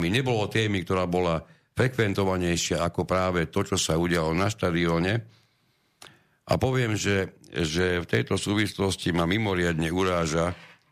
Nebolo témy, ktorá bola frekventovanejšia ako práve to, čo sa udialo na štadióne. A poviem, že, že v tejto súvislosti ma mimoriadne uráža